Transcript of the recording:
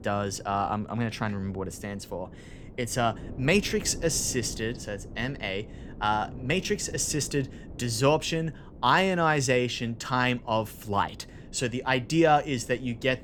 does. i uh, I'm, I'm going to try and remember what it stands for. It's a matrix assisted, so it's M M-A, A, uh, matrix assisted desorption ionization time of flight. So, the idea is that you get